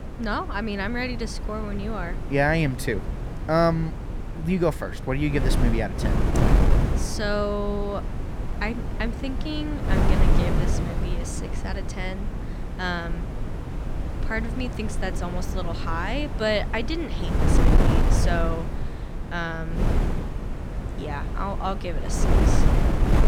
No, I mean, I'm ready to score when you are. Yeah, I am too. Um, you go first. What do you give this movie out of 10? So I, I'm thinking I'm going to give this movie a six out of 10. Um, part of me thinks that's almost a little high, but I didn't hate this movie. So, um, yeah, I'll, I'll give it a six.